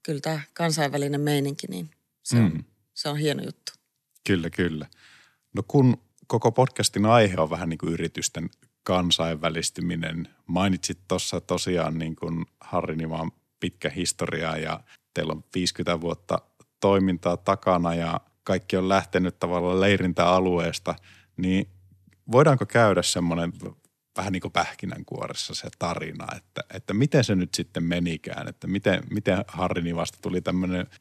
kyllä tämä kansainvälinen meininki, niin se, mm. on, se on, hieno juttu. Kyllä, kyllä. No kun koko podcastin aihe on vähän niin kuin yritysten kansainvälistyminen, mainitsit tuossa tosiaan niin kuin Harri, niin vaan pitkä historia ja teillä on 50 vuotta toimintaa takana ja kaikki on lähtenyt tavallaan leirintäalueesta, niin voidaanko käydä semmoinen vähän niin kuin pähkinänkuoressa se tarina, että, että, miten se nyt sitten menikään, että miten, miten Harini vasta tuli tämmöinen